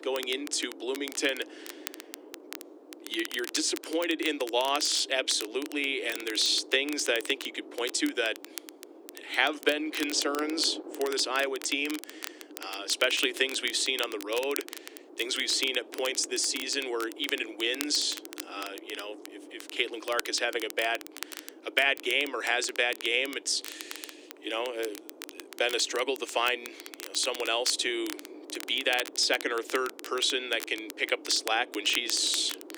going into Bloomington. You, you're disappointed in the loss, absolutely. And there's things that I think you could point to that have been concerns for this Iowa team, uh, especially things we've seen on the road. things we've seen at points this season where even in wins. Uh, you know, if if Caitlin Clark is having a bad a bad game or has a bad game, it's you know uh, been a struggle to find you know someone else to to be that second or third person that can pick up the slack when she's